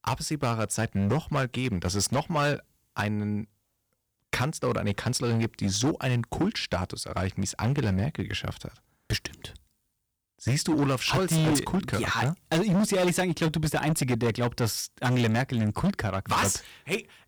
absehbarer Zeit nochmal geben? Dass es nochmal einen... Kanzler oder eine Kanzlerin gibt, die so einen Kultstatus erreichen, wie es Angela Merkel geschafft hat? Bestimmt. Siehst du Olaf Scholz hat die, als Kultcharakter? Ja, also ich muss dir ehrlich sagen, ich glaube, du bist der Einzige, der glaubt, dass Angela Merkel einen Kultcharakter Was? hat. Was? Hey,